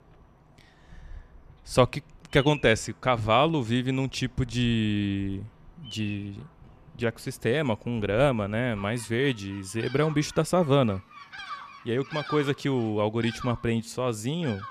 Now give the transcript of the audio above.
Só que o que acontece? Cavalo vive num tipo de, de, de ecossistema com um grama, né? Mais verde. E zebra é um bicho da savana. E aí, uma coisa que o algoritmo aprende sozinho